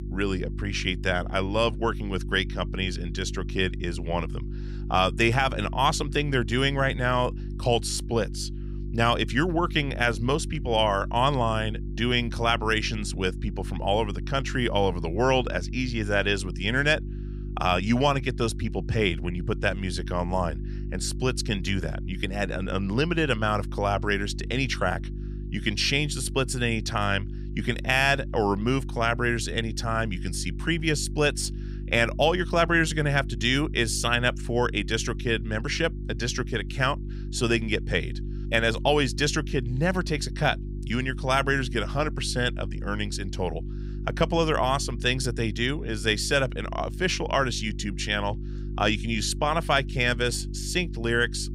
really appreciate that. I love working with great companies, and DistroKid is one of them. Uh, they have an awesome thing they're doing right now called Splits. Now, if you're working as most people are online, doing collaborations with people from all over the country, all over the world, as easy as that is with the internet. Uh, you want to get those people paid when you put that music online. And splits can do that. You can add an unlimited amount of collaborators to any track. You can change the splits at any time. You can add or remove collaborators at any time. You can see previous splits. And all your collaborators are going to have to do is sign up for a DistroKid membership, a DistroKid account, so they can get paid. And as always, DistroKid never takes a cut. You and your collaborators get 100% of the earnings in total. A couple other awesome things that they do is they set up an official artist YouTube channel. Uh, you can use Spotify Canvas, synced lyrics,